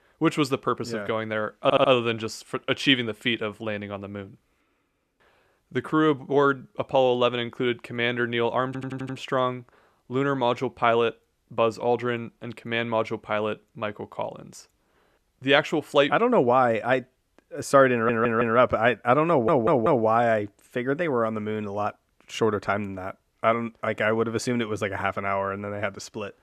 which was the purpose yeah. of going there other than just for achieving the feat of landing on the moon. The crew aboard Apollo 11 included commander Neil Armstrong, lunar module pilot, Buzz Aldrin and command module pilot, Michael Collins. The actual flight. I don't know why I, sorry to interrupt, I, I don't know why I figured they were on the moon a lot shorter time than that. I don't like, I would have assumed it was like a half an hour and then they had to split.